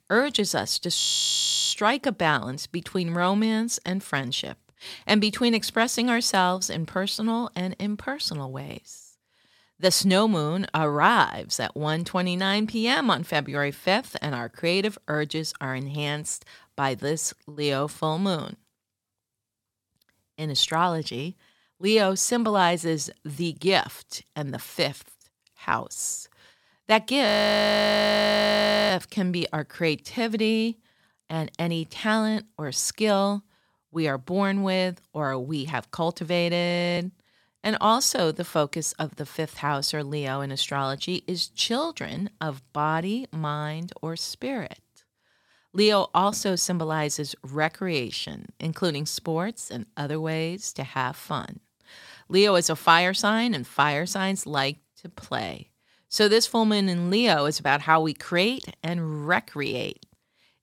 urges us to strike a balance between romance and friendship and between expressing ourselves in personal and impersonal ways the snow moon arrives at 1:29 p.m. on february 5th and our creative urges are enhanced by this leo full moon in astrology leo symbolizes the gift and the 5th house that gift can be our creativity and any talent or skill we are born with or we have cultivated. And also, the focus of the fifth house or Leo in astrology is children of body, mind, or spirit. Leo also symbolizes recreation, including sports and other ways to have fun. Leo is a fire sign, and fire signs like to play. So, this full moon in Leo is about how we create and recreate.